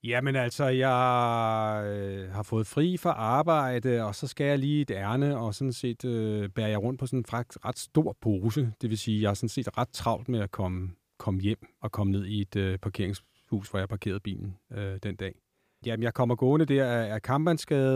Jamen altså, jeg har fået fri fra arbejde, og så skal jeg lige et ærne, og sådan set øh, bærer jeg rundt på sådan en frak, ret stor pose. Det vil sige, at jeg er sådan set ret travlt med at komme, komme hjem og komme ned i et øh, parkeringshus, hvor jeg parkerede bilen øh, den dag. Jamen, jeg kommer gående der af